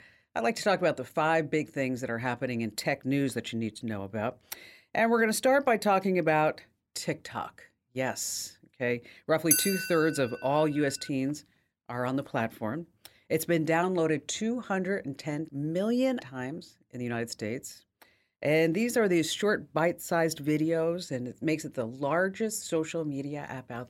I like to talk about the five big things that are happening in tech news that you need to know about. And we're going to start by talking about TikTok. Yes, okay. Roughly two thirds of all US teens are on the platform. It's been downloaded 210 million times in the United States. And these are these short bite-sized videos and it makes it the largest social media app out